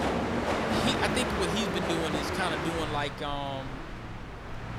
he I think what he's been doing is kind of doing like, um,